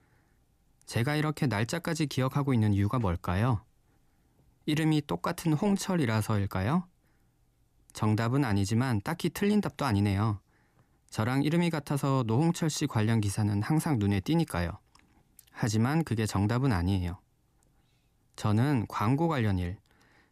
제가 이렇게 날짜까지 기억하고 있는 이유가 뭘까요? 이름이 똑같은 홍철이라서일까요? 정답은 아니지만 딱히 틀린 답도 아니네요. 저랑 이름이 같아서 노홍철 씨 관련 기사는 항상 눈에 띄니까요. 하지만 그게 정답은 아니에요. 저는 광고 관련 일,